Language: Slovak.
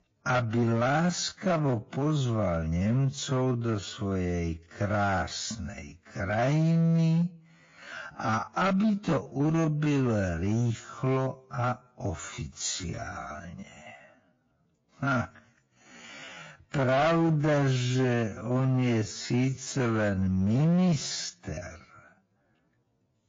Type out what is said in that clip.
aby láskavo pozval Nemcov do svojej krásnej krajiny a aby to urobil rýchlo a oficiálne. Ha, pravda, že on je síce len minister,